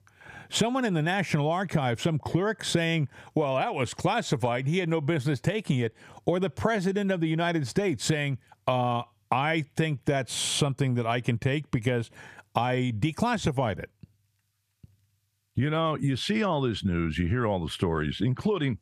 Someone in the National Archives, some clerk, saying, "Well, that was classified. He had no business taking it." Or the president of the United States saying, uh, I think that's something that I can take because I declassified it. You know, you see all this news, you hear all the stories, including,